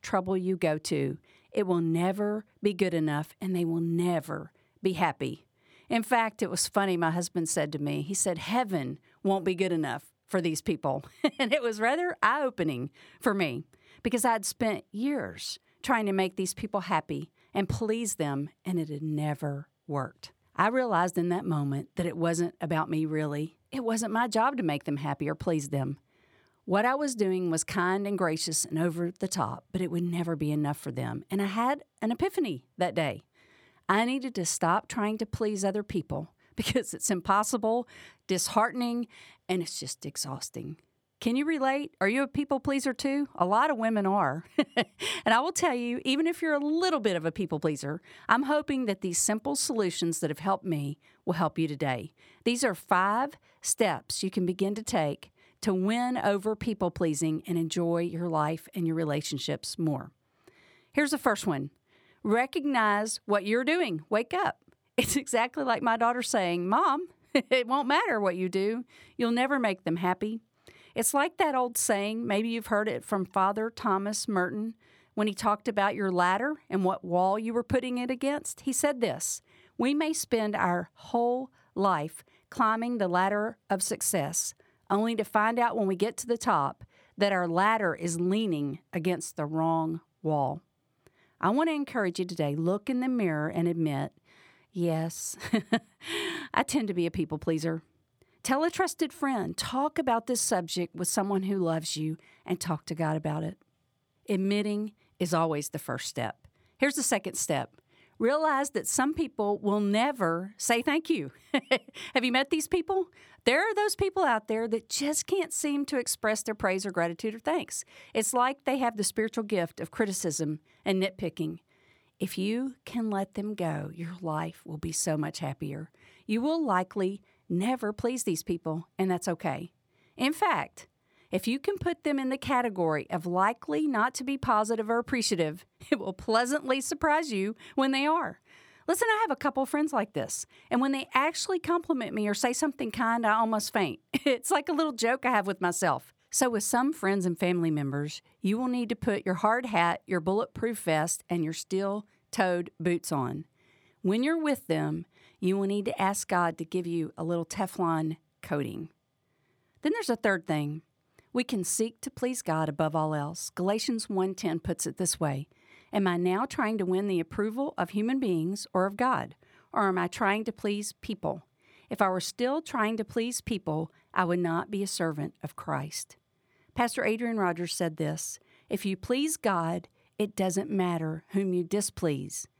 trouble you go to, it will never be good enough and they will never be happy. In fact, it was funny, my husband said to me, He said, heaven won't be good enough for these people. and it was rather eye opening for me because I'd spent years trying to make these people happy and please them and it had never worked. I realized in that moment that it wasn't about me really, it wasn't my job to make them happy or please them. What I was doing was kind and gracious and over the top, but it would never be enough for them. And I had an epiphany that day. I needed to stop trying to please other people because it's impossible, disheartening, and it's just exhausting. Can you relate? Are you a people pleaser too? A lot of women are. and I will tell you, even if you're a little bit of a people pleaser, I'm hoping that these simple solutions that have helped me will help you today. These are five steps you can begin to take. To win over people pleasing and enjoy your life and your relationships more. Here's the first one recognize what you're doing. Wake up. It's exactly like my daughter saying, Mom, it won't matter what you do, you'll never make them happy. It's like that old saying, maybe you've heard it from Father Thomas Merton when he talked about your ladder and what wall you were putting it against. He said this We may spend our whole life climbing the ladder of success. Only to find out when we get to the top that our ladder is leaning against the wrong wall. I want to encourage you today look in the mirror and admit, yes, I tend to be a people pleaser. Tell a trusted friend, talk about this subject with someone who loves you, and talk to God about it. Admitting is always the first step. Here's the second step. Realize that some people will never say thank you. have you met these people? There are those people out there that just can't seem to express their praise or gratitude or thanks. It's like they have the spiritual gift of criticism and nitpicking. If you can let them go, your life will be so much happier. You will likely never please these people, and that's okay. In fact, if you can put them in the category of likely not to be positive or appreciative, it will pleasantly surprise you when they are. Listen, I have a couple of friends like this, and when they actually compliment me or say something kind, I almost faint. It's like a little joke I have with myself. So, with some friends and family members, you will need to put your hard hat, your bulletproof vest, and your steel toed boots on. When you're with them, you will need to ask God to give you a little Teflon coating. Then there's a third thing. We can seek to please God above all else. Galatians 1.10 puts it this way. Am I now trying to win the approval of human beings or of God? Or am I trying to please people? If I were still trying to please people, I would not be a servant of Christ. Pastor Adrian Rogers said this, If you please God, it doesn't matter whom you displease.